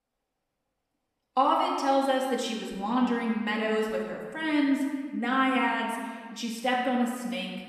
Ovid tells us that she was wandering meadows with her friends, naiads, and she stepped on a snake,